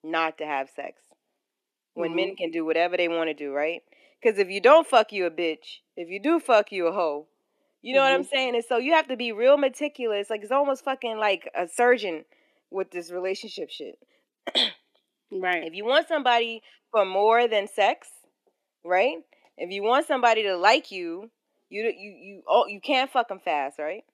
not to have sex. When mm-hmm. men can do whatever they want to do, right? Because if you don't fuck, you a bitch. If you do fuck, you a hoe. You know mm-hmm. what I'm saying? And so you have to be real meticulous. Like it's almost fucking like a surgeon with this relationship shit, right? If you want somebody for more than sex, right? If you want somebody to like you, you you you oh you can't fuck them fast, right?